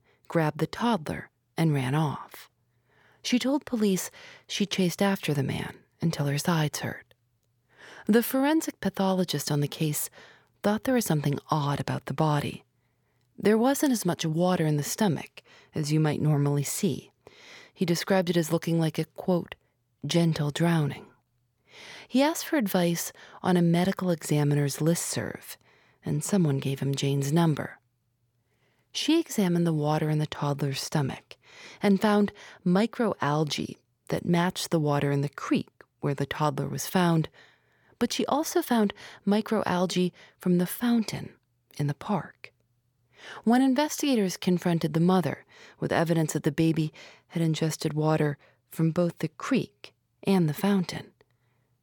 grabbed the toddler, and ran off. She told police she chased after the man until her sides hurt. The forensic pathologist on the case thought there was something odd about the body. There wasn't as much water in the stomach as you might normally see. He described it as looking like a quote, gentle drowning. He asked for advice on a medical examiner's listserv and someone gave him Jane's number. She examined the water in the toddler's stomach and found microalgae that matched the water in the creek where the toddler was found. But she also found microalgae from the fountain in the park. When investigators confronted the mother with evidence that the baby had ingested water from both the creek and the fountain,